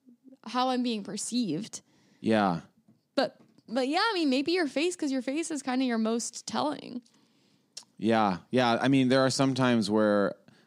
how I'm being perceived. Yeah. But yeah, I mean, maybe your face, because your face is kind of your most telling. Yeah, yeah. I mean, there are some times where